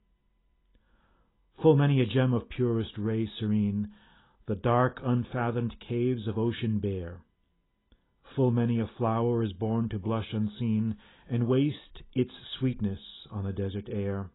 full many a gem of purest ray serene the dark unfathomed caves of ocean bear full many a flower is born to blush unseen and waste its sweetness on the desert air